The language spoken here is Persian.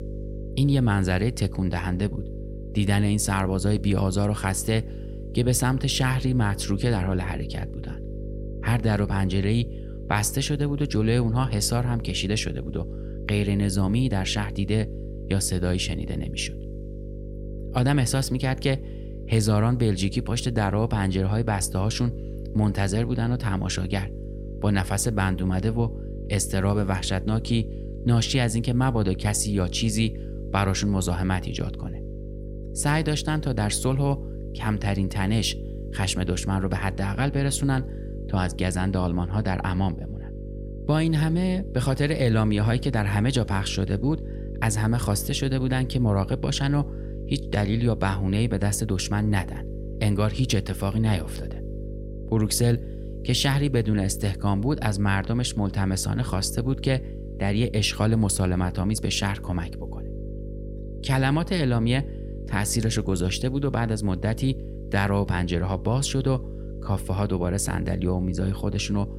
این یه منظره تکون دهنده بود. دیدن این سربازای بی آزار و خسته که به سمت شهری متروکه در حال حرکت بودند. هر در و پنجره بسته شده بود و جلوی اونها حصار هم کشیده شده بود و غیر نظامی در شهر دیده یا صدایی شنیده نمیشد. آدم احساس میکرد که هزاران بلژیکی پشت درها و پنجره های بسته هاشون منتظر بودن و تماشاگر با نفس بند اومده و استراب وحشتناکی ناشی از اینکه مبادا کسی یا چیزی براشون مزاحمت ایجاد کنه سعی داشتن تا در صلح و کمترین تنش خشم دشمن رو به حداقل برسونن تا از گزند آلمان ها در امان بمونن با این همه به خاطر اعلامیه هایی که در همه جا پخش شده بود از همه خواسته شده بودند که مراقب باشن و هیچ دلیل یا بهونه‌ای به دست دشمن ندن انگار هیچ اتفاقی نیافتاده بروکسل که شهری بدون استحکام بود از مردمش ملتمسانه خواسته بود که در یه اشغال مسالمت آمیز به شهر کمک بکنه. کلمات اعلامیه تأثیرش رو گذاشته بود و بعد از مدتی در و پنجره ها باز شد و کافه ها دوباره صندلی و میزای خودشون رو